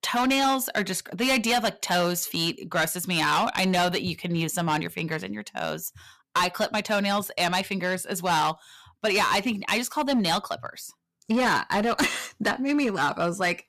toenails are just the idea of like toes feet grosses me out i know that you can use them on your fingers and your toes i clip my toenails and my fingers as well but yeah i think i just call them nail clippers yeah i don't that made me laugh i was like